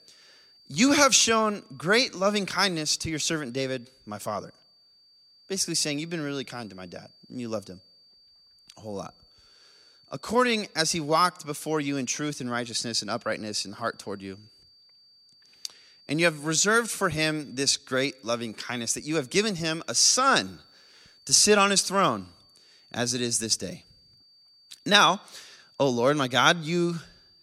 you have shown great loving kindness to your servant David, my father. Basically, saying you've been really kind to my dad and you loved him a whole lot. According as he walked before you in truth and righteousness and uprightness and heart toward you. And you have reserved for him this great loving kindness that you have given him a son to sit on his throne as it is this day. Now, O oh Lord, my God, you.